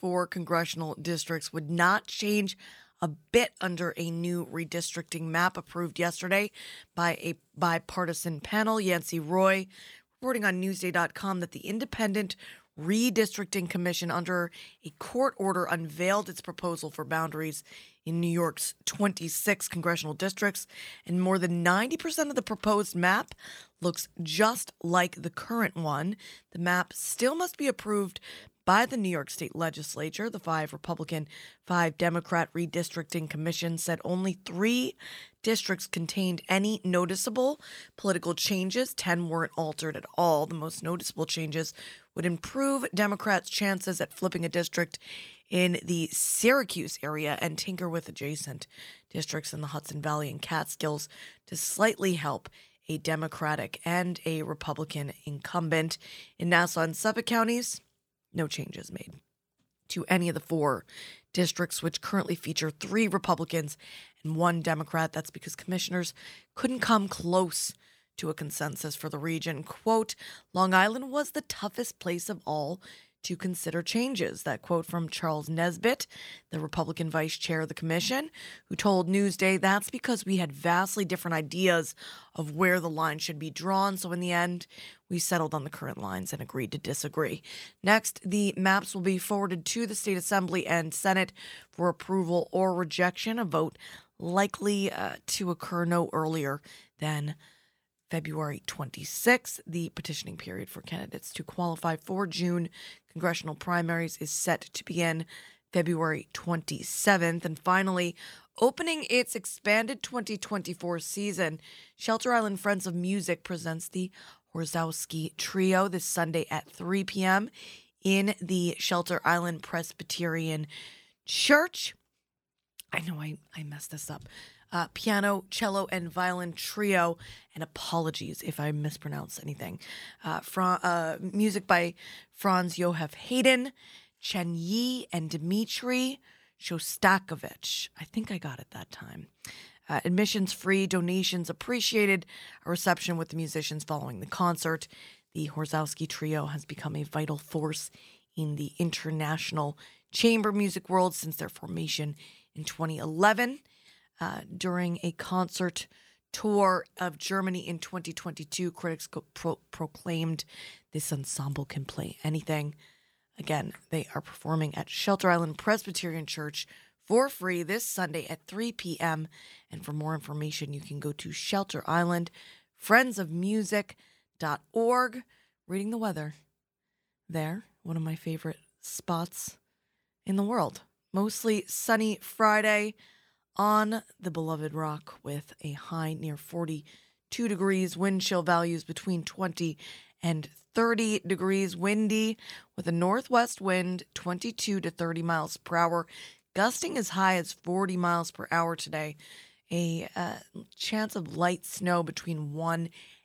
congressional districts would not change a bit under a new redistricting map approved yesterday by a bipartisan panel. Yancey Roy, reporting on Newsday.com, that the independent Redistricting Commission under a court order unveiled its proposal for boundaries in New York's 26 congressional districts, and more than 90% of the proposed map looks just like the current one. The map still must be approved by the New York State Legislature. The five Republican, five Democrat Redistricting Commission said only three districts contained any noticeable political changes, 10 weren't altered at all. The most noticeable changes were. Would improve Democrats' chances at flipping a district in the Syracuse area and tinker with adjacent districts in the Hudson Valley and Catskills to slightly help a Democratic and a Republican incumbent in Nassau and Suffolk counties. No changes made to any of the four districts, which currently feature three Republicans and one Democrat. That's because commissioners couldn't come close to a consensus for the region quote Long Island was the toughest place of all to consider changes that quote from Charles Nesbitt the Republican vice chair of the commission who told Newsday that's because we had vastly different ideas of where the line should be drawn so in the end we settled on the current lines and agreed to disagree next the maps will be forwarded to the state assembly and senate for approval or rejection a vote likely uh, to occur no earlier than February 26th, the petitioning period for candidates to qualify for June congressional primaries is set to begin February 27th. And finally, opening its expanded 2024 season, Shelter Island Friends of Music presents the Horzowski Trio this Sunday at 3 p.m. in the Shelter Island Presbyterian Church. I know I, I messed this up. Uh, piano, cello, and violin trio. And apologies if I mispronounce anything. Uh, fr- uh, music by Franz Jochef Hayden, Chen Yi, and Dmitry Shostakovich. I think I got it that time. Uh, Admissions free, donations appreciated. A reception with the musicians following the concert. The Horzowski Trio has become a vital force in the international chamber music world since their formation in 2011. Uh, during a concert tour of Germany in 2022, critics pro- proclaimed this ensemble can play anything. Again, they are performing at Shelter Island Presbyterian Church for free this Sunday at 3 p.m. And for more information, you can go to Shelter Island, Friends Reading the weather there, one of my favorite spots in the world. Mostly sunny Friday on the beloved rock with a high near 42 degrees wind chill values between 20 and 30 degrees windy with a northwest wind 22 to 30 miles per hour gusting as high as 40 miles per hour today a uh, chance of light snow between 1